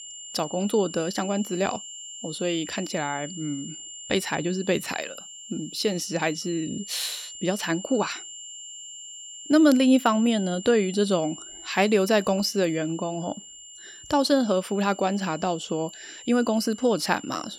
找工作的相关资料哦，所以看起来，嗯，被裁就是被裁了。嗯，现实还是比较残酷啊。那么另一方面呢，对于这种还留在公司的员工吼、哦稻盛和夫他观察到说，因为公司破产嘛